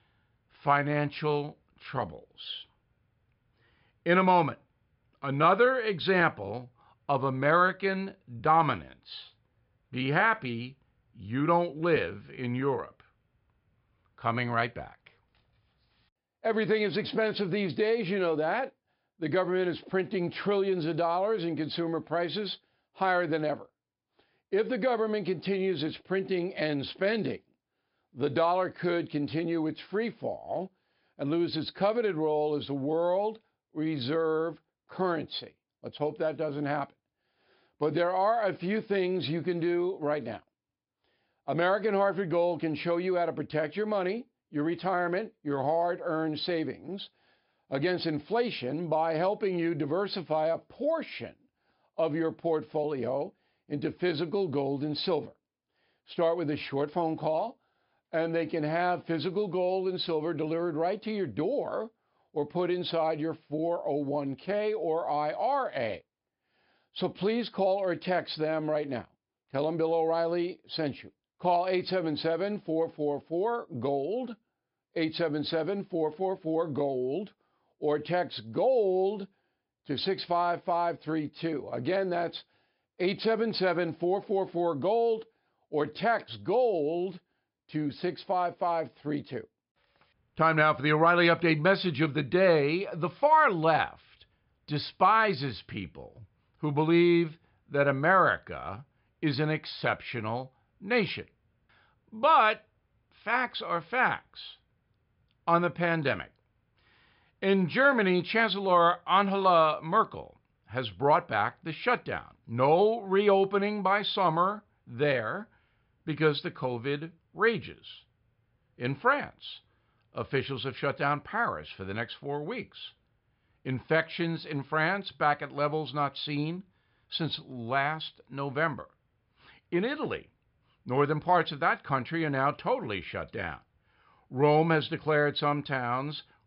financial troubles. In a moment, another example of American dominance. Be happy you don't live in Europe. Coming right back. Everything is expensive these days, you know that. The government is printing trillions of dollars in consumer prices higher than ever. If the government continues its printing and spending, the dollar could continue its free fall and lose its coveted role as the world reserve currency. Let's hope that doesn't happen. But there are a few things you can do right now. American Hartford Gold can show you how to protect your money, your retirement, your hard earned savings against inflation by helping you diversify a portion of your portfolio into physical gold and silver. Start with a short phone call, and they can have physical gold and silver delivered right to your door or put inside your 401k or IRA. So please call or text them right now. Tell them Bill O'Reilly sent you. Call 877 444 Gold, 877 444 Gold, or text Gold to 65532. Again, that's 877 444 Gold, or text Gold to 65532. Time now for the O'Reilly Update message of the day. The far left despises people who believe that America is an exceptional nation but facts are facts on the pandemic in Germany chancellor angela merkel has brought back the shutdown no reopening by summer there because the covid rages in France officials have shut down paris for the next 4 weeks Infections in France back at levels not seen since last November. In Italy, northern parts of that country are now totally shut down. Rome has declared some towns